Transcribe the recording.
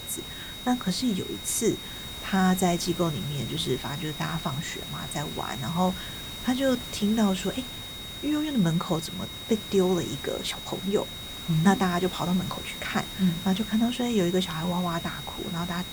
子。那可是有一次他在机构里面，就是反正就是大家放学嘛，在玩，然后。他就听到说：“哎，幼院的门口怎么被丢了一个小朋友？”嗯、那大家就跑到门口去看，嗯、然后就看到说：“有一个小孩哇哇大哭。”然后大